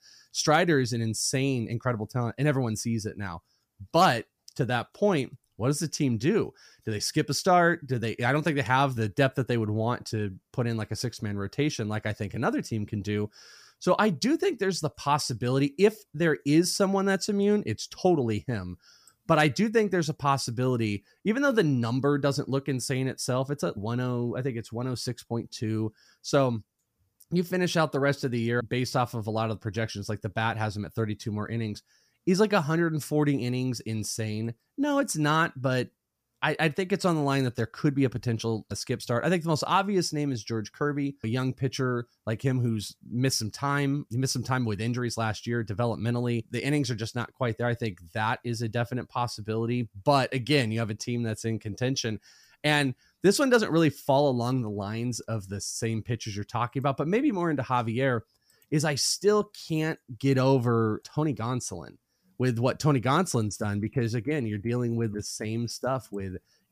strider is an insane incredible talent and everyone sees it now but to that point what does the team do do they skip a start do they i don't think they have the depth that they would want to put in like a six man rotation like i think another team can do so i do think there's the possibility if there is someone that's immune it's totally him but I do think there's a possibility, even though the number doesn't look insane itself. It's at 10, I think it's 106.2. So you finish out the rest of the year based off of a lot of projections. Like the bat has him at 32 more innings. He's like 140 innings. Insane? No, it's not. But. I, I think it's on the line that there could be a potential a skip start. I think the most obvious name is George Kirby, a young pitcher like him who's missed some time. He missed some time with injuries last year. Developmentally, the innings are just not quite there. I think that is a definite possibility. But again, you have a team that's in contention, and this one doesn't really fall along the lines of the same pitches you're talking about. But maybe more into Javier is I still can't get over Tony Gonsolin with what tony gonslin's done because again you're dealing with the same stuff with